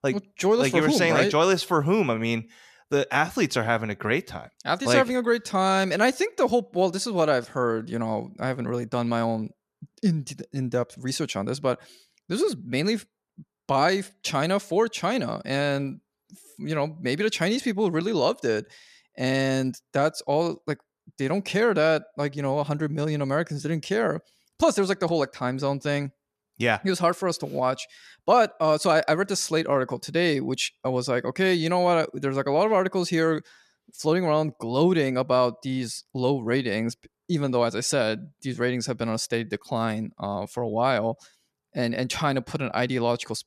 like, well, joyless like you were whom, saying right? like joyless for whom I mean, the athletes are having a great time. Athletes like, are having a great time, and I think the whole well, this is what I've heard. You know, I haven't really done my own in in depth research on this, but this was mainly by China for China, and you know, maybe the Chinese people really loved it, and that's all. Like they don't care that, like you know, hundred million Americans didn't care. Plus, there's like the whole like time zone thing. Yeah. it was hard for us to watch but uh, so i, I read the slate article today which i was like okay you know what I, there's like a lot of articles here floating around gloating about these low ratings even though as i said these ratings have been on a steady decline uh, for a while and, and trying to put an ideological